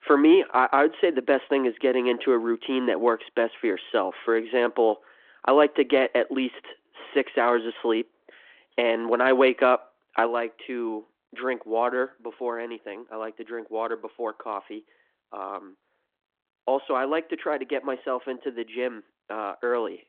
for me, I would say the best thing is getting into a routine that works best for yourself. For example, I like to get at least six hours of sleep. And when I wake up, I like to drink water before anything. I like to drink water before coffee. Um, also, I like to try to get myself into the gym uh, early.